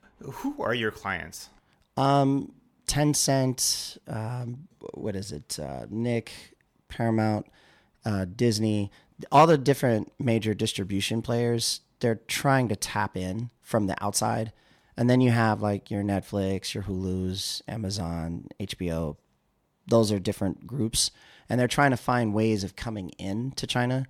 Who are your clients? Um, Tencent, um, what is it? Uh, Nick, Paramount, uh, Disney, all the different major distribution players, they're trying to tap in from the outside. And then you have like your Netflix, your Hulu's, Amazon, HBO those are different groups and they're trying to find ways of coming in to China